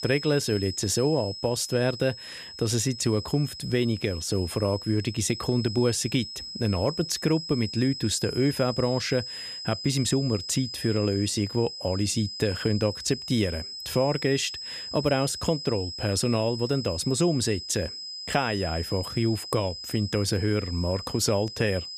Die Regeln sollen jetzt so angepasst werden, dass es in Zukunft weniger so fragwürdige Sekundenbussen gibt. Eine Arbeitsgruppe mit Leuten aus der ÖV-Branche hat bis im Sommer Zeit für eine Lösung, die alle Seiten akzeptieren können. Die Fahrgäste, aber auch das Kontrollpersonal, denn das umsetzen muss umsetzen. Keine einfache Aufgabe, findet unser Hörer Markus alter